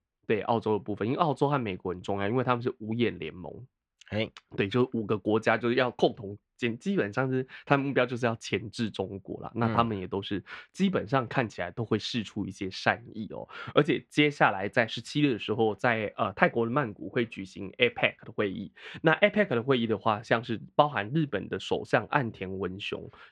，对澳洲的部分，因为澳洲和美国很重要，因为他们是五眼联盟。哎，对，就是五个国家就是要共同。基基本上是，他的目标就是要钳制中国了。嗯、那他们也都是基本上看起来都会释出一些善意哦。而且接下来在十七日的时候，在呃泰国的曼谷会举行 APEC 的会议。那 APEC 的会议的话，像是包含日本的首相岸田文雄